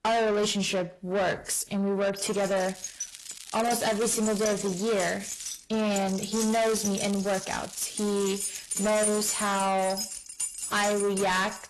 our relationship works and we work together almost every single day of the year and he knows me in workouts he knows how i